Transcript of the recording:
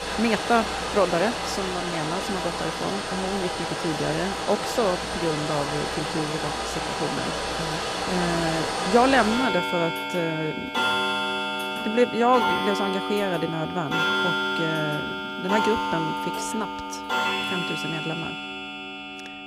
Meta Broddare, som var den ena som har gått därifrån, hon gick mycket tidigare, också på grund av kultur och situationen. Mm. Eh, jag lämnade för att eh, det blev, jag blev så engagerad i Nödvärn och eh, den här gruppen fick snabbt 5 000 medlemmar.